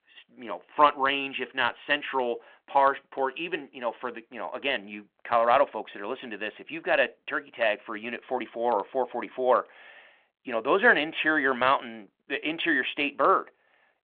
you know front range if not central part port even you know for the you know again, you Colorado folks that are listening to this, if you've got a turkey tag for unit 44 or 444, you know those are an interior mountain interior state bird.